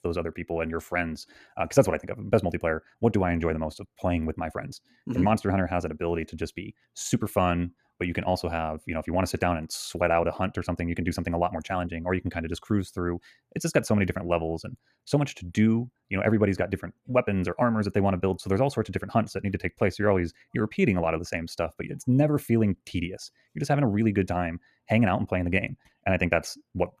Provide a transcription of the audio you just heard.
those other people and your friends, because uh, that's what I think of. best multiplayer, what do I enjoy the most of playing with my friends? Mm-hmm. And Monster Hunter has that ability to just be super fun but you can also have, you know, if you want to sit down and sweat out a hunt or something, you can do something a lot more challenging or you can kind of just cruise through. It's just got so many different levels and so much to do, you know, everybody's got different weapons or armors that they want to build, so there's all sorts of different hunts that need to take place. You're always you're repeating a lot of the same stuff, but it's never feeling tedious. You're just having a really good time hanging out and playing the game. And I think that's what